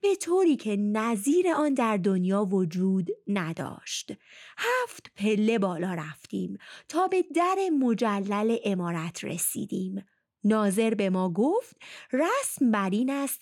به طوری که نظیر آن در دنیا وجود نداشت هفت پله بالا رفتیم تا به در مجلل امارت رسیدیم ناظر به ما گفت رسم بر این است